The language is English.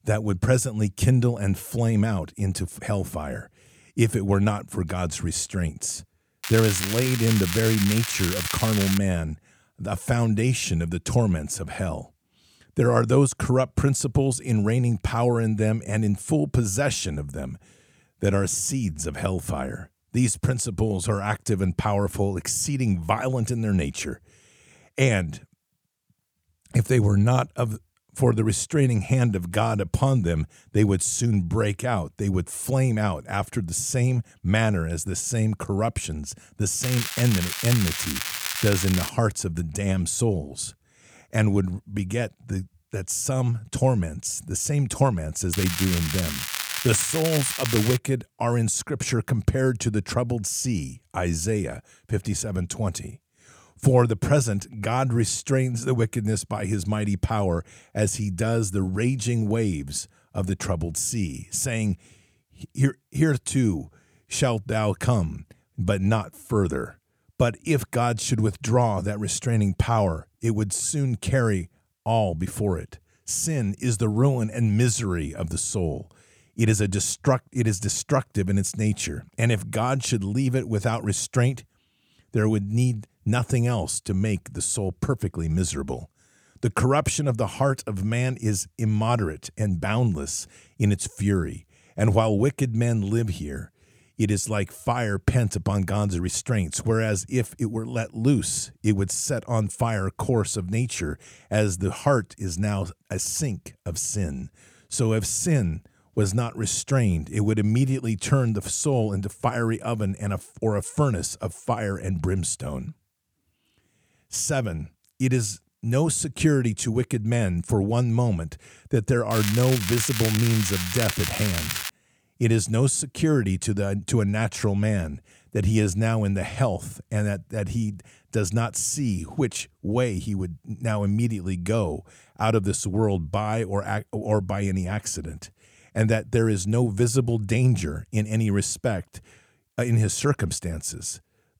That would presently kindle and flame out into hellfire, if it were not for God's restraints. There is laid in the very nature of carnal man the foundation of the torments of hell. There are those corrupt principles in reigning power in them and in full possession of them that are seeds of hellfire. These principles are active and powerful, exceeding violent in their nature, and if they were not of for the restraining hand of God upon them they would soon break out they would flame out after the same manner as the same corruptions the same enmity does in the hearts of the damned souls and would beget the that some torments the same torments as they do in them the souls of the wicked are in scripture compared to the troubled sea Isaiah 57:20 for the present god restrains the wickedness by his mighty power as he does the raging waves of the troubled sea saying here, here too shalt thou come but not further but if god should withdraw that restraining power it would soon carry all before it. sin is the ruin and misery of the soul it is destructive it is destructive in its nature and if god should leave it without restraint. There would need nothing else to make the soul perfectly miserable. The corruption of the heart of man is immoderate and boundless in its fury. And while wicked men live here, it is like fire pent upon God's restraints. Whereas if it were let loose, it would set on fire course of nature. As the heart is now a sink of sin, so if sin was not restrained it would immediately turn the soul into fiery oven and a, or a furnace of fire and brimstone. seven it is no security to wicked men for one moment that there are no visible means of death at hand it is no security to, the, to a natural man that he is now in the health and that, that he does not see which way he would now immediately go out of this world by or, or by any accident. And that there is no visible danger in any respect in his circumstances.